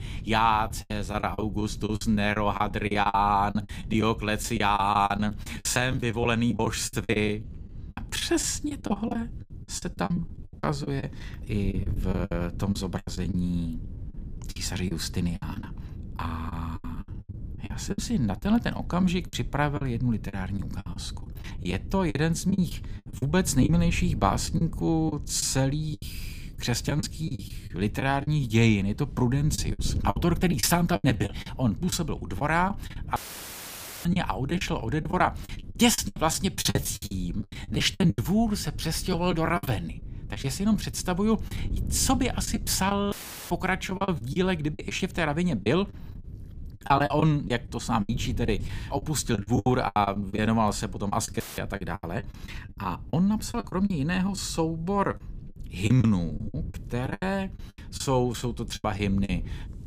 Já, Cezar Augustus, Nero Hadrian, Dioklecián, jsem vyvolený božství. A přesně tohle se tam ukazuje i v tom zobrazení císaře Justiniana. A já jsem si na tenhle ten okamžik připravil jednu literární ukázku. Je to jeden z mých vůbec nejmilnějších básníků celých křesťanských literárních dějin, je to Prudencius, autor, který sám tam nebyl. On působil u dvora, ale Miláně a odešel ode dvora těsně vlastně před tím, než ten dvůr se přestěhoval do Raveny. Takže si jenom představuju, co by asi psal, pokračoval v díle, kdyby ještě v té Raveně byl, ale on, jak to sám líčí, tedy opustil dvůr a věnoval se potom askezi a tak dále. A on napsal kromě jiného soubor hymnů, které jsou, jsou to třeba hymny,